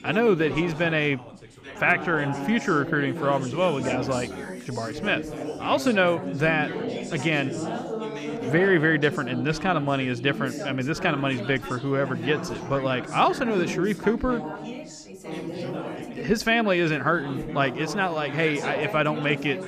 I know that he's been a factor in future recruiting for Auburn as well with guys like Jabari Smith. I also know that again. Very, very different, and this kind of money is different. I mean, this kind of money is big for whoever gets it. But like, I also know that Sharif Cooper, his family isn't hurting. Like, it's not like, hey, I, if I don't make it,